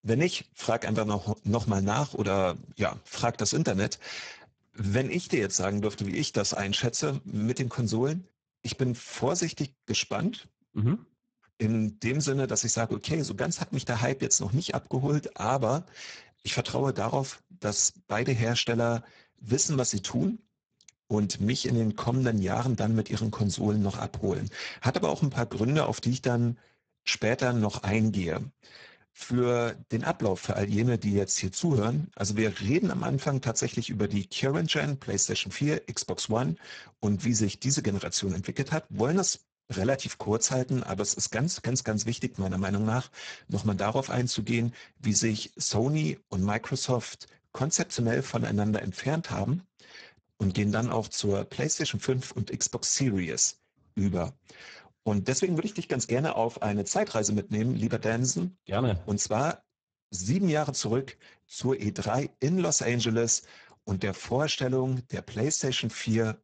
wenn ich frag einfach noch noch mal nach oder ja, frag das Internet. Wenn ich dir jetzt sagen dürfte, wie ich das einschätze mit den Konsolen? Ich bin vorsichtig gespannt, mhm. in dem Sinne, dass ich sage, okay, so ganz hat mich der Hype jetzt noch nicht abgeholt, aber ich vertraue darauf, dass beide Hersteller wissen, was sie tun und mich in den kommenden Jahren dann mit ihren Konsolen noch abholen. Hat aber auch ein paar Gründe, auf die ich dann später noch eingehe. Für den Ablauf für all jene, die jetzt hier zuhören. Also wir reden am Anfang tatsächlich über die Current Gen, PlayStation 4, Xbox One und wie sich diese Generation entwickelt hat. Wollen das relativ kurz halten, aber es ist ganz, ganz, ganz wichtig meiner Meinung nach, nochmal darauf einzugehen, wie sich Sony und Microsoft konzeptionell voneinander entfernt haben und gehen dann auch zur PlayStation 5 und Xbox Series über. Und deswegen würde ich dich ganz gerne auf eine Zeitreise mitnehmen, lieber Dansen. Gerne. Und zwar sieben Jahre zurück zur E3 in Los Angeles und der Vorstellung der PlayStation 4